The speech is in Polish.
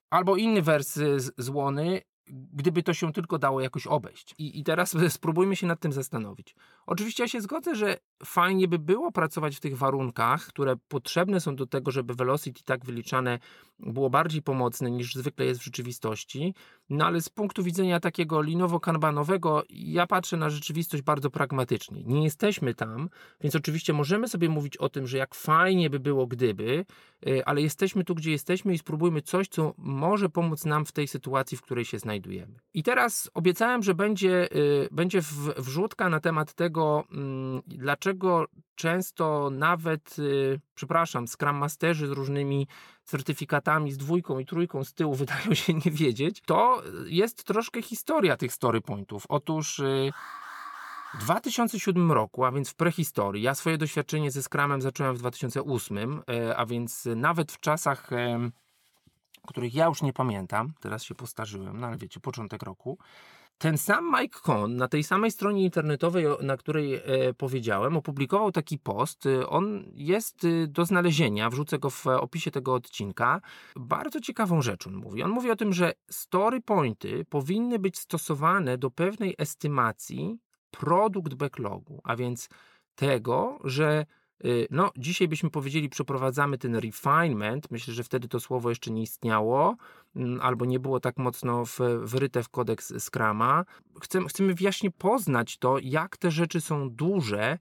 albo inny wers z- złony, gdyby to się tylko dało jakoś obejść. I-, I teraz spróbujmy się nad tym zastanowić. Oczywiście ja się zgodzę, że Fajnie by było pracować w tych warunkach, które potrzebne są do tego, żeby velocity tak wyliczane było bardziej pomocne niż zwykle jest w rzeczywistości. No, ale z punktu widzenia takiego linowo-kanbanowego, ja patrzę na rzeczywistość bardzo pragmatycznie. Nie jesteśmy tam, więc oczywiście możemy sobie mówić o tym, że jak fajnie by było gdyby, ale jesteśmy tu, gdzie jesteśmy, i spróbujmy coś, co może pomóc nam w tej sytuacji, w której się znajdujemy. I teraz obiecałem, że będzie, będzie wrzutka na temat tego, dlaczego. Czego często nawet, yy, przepraszam, Scrum masterzy z różnymi certyfikatami, z dwójką i trójką z tyłu wydają się nie wiedzieć, to jest troszkę historia tych story storypointów. Otóż yy, w 2007 roku, a więc w prehistorii, ja swoje doświadczenie ze Scramem zacząłem w 2008, yy, a więc nawet w czasach, yy, których ja już nie pamiętam, teraz się postarzyłem, no ale wiecie, początek roku. Ten sam Mike Cohn na tej samej stronie internetowej, na której e, powiedziałem, opublikował taki post. On jest do znalezienia, wrzucę go w opisie tego odcinka. Bardzo ciekawą rzecz on mówi. On mówi o tym, że Story Pointy powinny być stosowane do pewnej estymacji produkt backlogu, a więc tego, że. No, dzisiaj byśmy powiedzieli, przeprowadzamy ten refinement, myślę, że wtedy to słowo jeszcze nie istniało, albo nie było tak mocno w, wryte w kodeks Scrama. Chcemy, chcemy wjaśnie poznać to, jak te rzeczy są duże